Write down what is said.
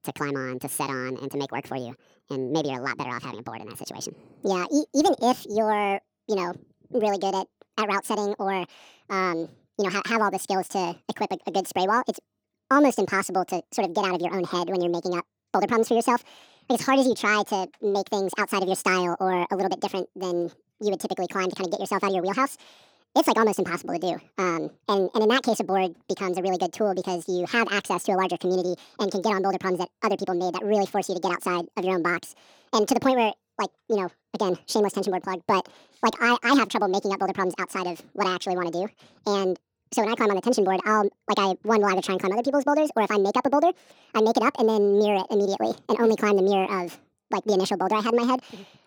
to climb on to set on and to make work for you and maybe you're a lot better off having a board in that situation yeah, e- even if you're, you know, really good at at route setting or um, you know, ha- have all the skills to equip a-, a good spray wall, it's almost impossible to sort of get out of your own head when you're making up boulder problems for yourself. Like as hard as you try to make things outside of your style or a little bit different than you would typically climb to kind of get yourself out of your wheelhouse. it's like almost impossible to do um, and and in that case, a board becomes a really good tool because you have access to a larger community and can get on boulder problems that other people made that really force you to get outside of your own box and to the point where like you know again, shameless tension board plug, but like i I have trouble making up boulder problems outside of what I actually want to do, and so when I climb on the tension board, I'll like I one will either try and climb other people's boulders, or if I make up a boulder, I make it up and then mirror it immediately, and only climb the mirror of like the initial boulder I had in my head,